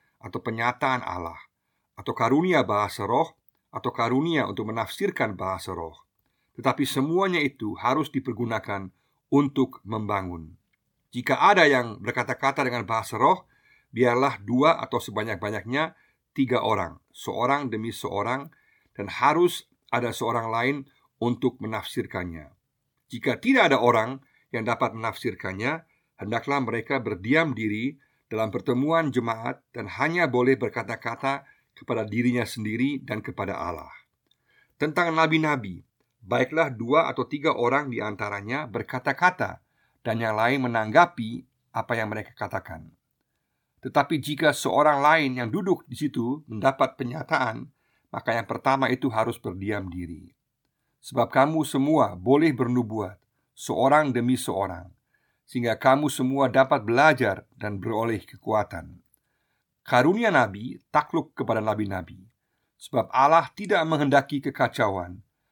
atau penyataan Allah, atau karunia bahasa roh, atau karunia untuk menafsirkan bahasa roh. Tetapi semuanya itu harus dipergunakan untuk membangun. Jika ada yang berkata-kata dengan bahasa roh, biarlah dua atau sebanyak-banyaknya tiga orang. Seorang demi seorang, dan harus ada seorang lain untuk menafsirkannya. Jika tidak ada orang yang dapat menafsirkannya, hendaklah mereka berdiam diri dalam pertemuan jemaat dan hanya boleh berkata-kata kepada dirinya sendiri dan kepada Allah. Tentang nabi-nabi, baiklah dua atau tiga orang di antaranya berkata-kata dan yang lain menanggapi apa yang mereka katakan. Tetapi jika seorang lain yang duduk di situ mendapat pernyataan, maka yang pertama itu harus berdiam diri. Sebab kamu semua boleh bernubuat, seorang demi seorang, sehingga kamu semua dapat belajar dan beroleh kekuatan. Karunia Nabi takluk kepada Nabi-Nabi, sebab Allah tidak menghendaki kekacauan,